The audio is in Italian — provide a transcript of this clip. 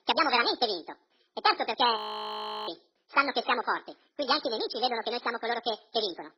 che abbiamo veramente vinto. E terzo perché nemici sanno che siamo forti, quindi anche i nemici vedono che noi siamo coloro che, che vincono,